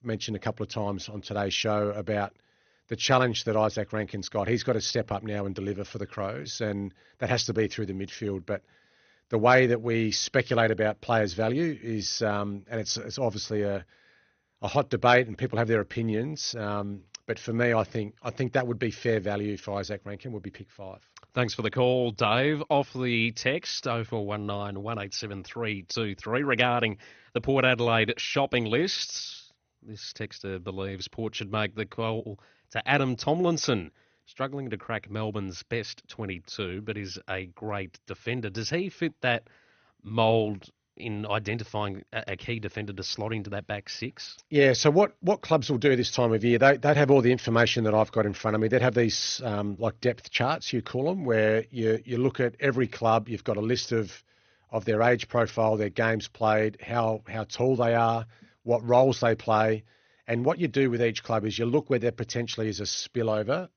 mentioned a couple of times on today's show about the challenge that Isaac Rankin's got. He's got to step up now and deliver for the crows, and that has to be through the midfield. but the way that we speculate about players' value is um, and it's, it's obviously a, a hot debate and people have their opinions. Um, but for me, I think I think that would be fair value for Isaac Rankin would be pick five. Thanks for the call, Dave. Off the text, oh four one nine one eight seven three two three, regarding the Port Adelaide shopping lists. This texter believes Port should make the call to Adam Tomlinson, struggling to crack Melbourne's best twenty-two, but is a great defender. Does he fit that mould? In identifying a key defender to slot into that back six? Yeah, so what, what clubs will do this time of year, they, they'd they have all the information that I've got in front of me. They'd have these um, like depth charts, you call them, where you you look at every club, you've got a list of of their age profile, their games played, how how tall they are, what roles they play. And what you do with each club is you look where there potentially is a spillover.